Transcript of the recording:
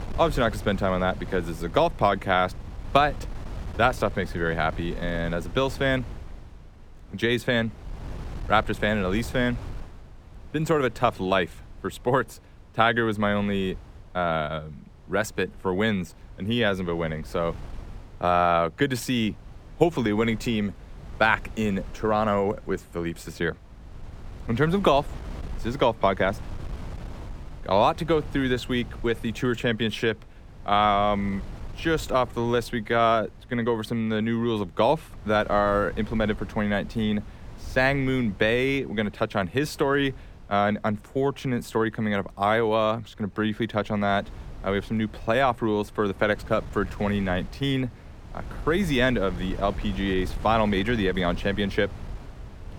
Obviously, not going to spend time on that because this is a golf podcast, but that stuff makes me very happy. And as a Bills fan, a Jays fan, Raptors fan, and a Elise fan, it's been sort of a tough life for sports. Tiger was my only uh, respite for wins, and he hasn't been winning. So uh, good to see, hopefully, a winning team. Back in Toronto with Philippe Sissir. In terms of golf, this is a golf podcast. Got a lot to go through this week with the Tour Championship. Um, just off the list, we got going to go over some of the new rules of golf that are implemented for 2019. Sang Moon Bay, we're going to touch on his story. Uh, an unfortunate story coming out of Iowa. I'm just going to briefly touch on that. Uh, we have some new playoff rules for the FedEx Cup for 2019. A crazy end of the LPGA's final major, the Evian Championship.